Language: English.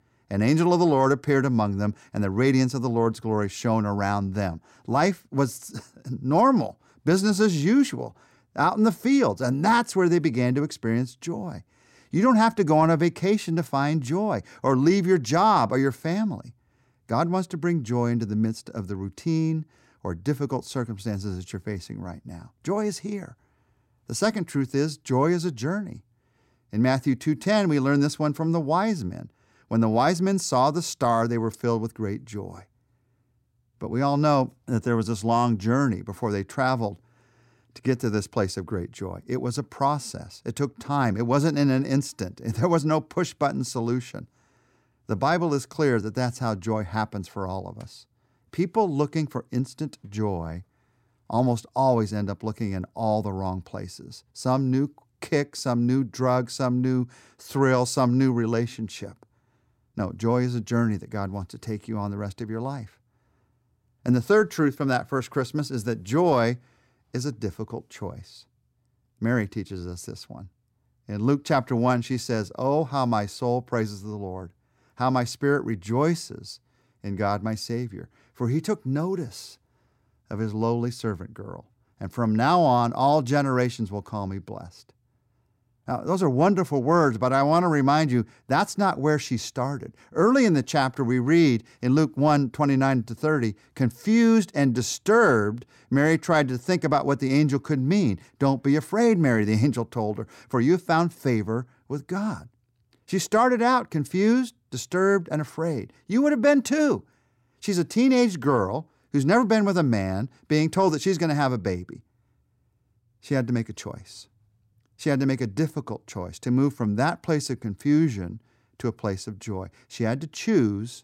an angel of the Lord appeared among them, and the radiance of the Lord's glory shone around them. Life was normal, business as usual, out in the fields, and that's where they began to experience joy. You don't have to go on a vacation to find joy, or leave your job or your family. God wants to bring joy into the midst of the routine or difficult circumstances that you're facing right now. Joy is here. The second truth is joy is a journey. In Matthew 2:10 we learn this one from the wise men. When the wise men saw the star they were filled with great joy. But we all know that there was this long journey before they traveled to get to this place of great joy. It was a process. It took time. It wasn't in an instant. There was no push button solution. The Bible is clear that that's how joy happens for all of us. People looking for instant joy Almost always end up looking in all the wrong places. Some new kick, some new drug, some new thrill, some new relationship. No, joy is a journey that God wants to take you on the rest of your life. And the third truth from that first Christmas is that joy is a difficult choice. Mary teaches us this one. In Luke chapter 1, she says, Oh, how my soul praises the Lord, how my spirit rejoices in God my Savior. For he took notice. Of his lowly servant girl. And from now on, all generations will call me blessed. Now, those are wonderful words, but I want to remind you that's not where she started. Early in the chapter, we read in Luke 1 29 to 30, confused and disturbed, Mary tried to think about what the angel could mean. Don't be afraid, Mary, the angel told her, for you have found favor with God. She started out confused, disturbed, and afraid. You would have been too. She's a teenage girl. Who's never been with a man being told that she's going to have a baby? She had to make a choice. She had to make a difficult choice to move from that place of confusion to a place of joy. She had to choose